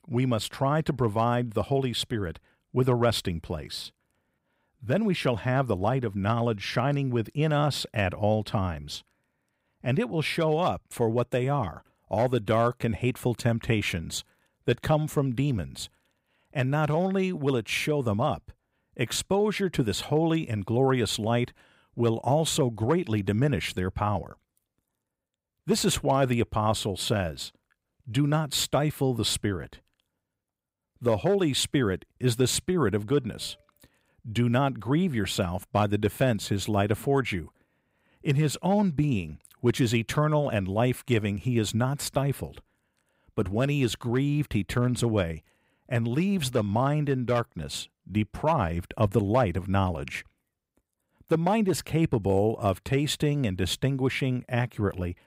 we must try to provide the Holy Spirit with a resting place. Then we shall have the light of knowledge shining within us at all times. And it will show up for what they are, all the dark and hateful temptations that come from demons. And not only will it show them up, exposure to this holy and glorious light will also greatly diminish their power. This is why the Apostle says, Do not stifle the Spirit. The Holy Spirit is the Spirit of goodness. Do not grieve yourself by the defense his light affords you. In his own being, which is eternal and life-giving, he is not stifled. But when he is grieved, he turns away, and leaves the mind in darkness, deprived of the light of knowledge. The mind is capable of tasting and distinguishing accurately